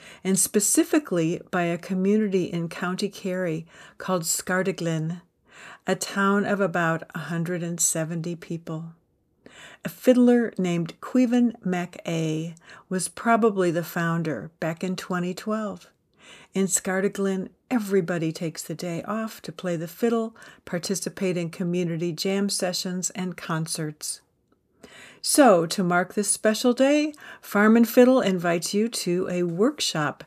and specifically by a community in County Kerry called Scardiglin, a town of about 170 people a fiddler named queven mac a. was probably the founder back in 2012 in skartiglen everybody takes the day off to play the fiddle participate in community jam sessions and concerts. so to mark this special day farm and fiddle invites you to a workshop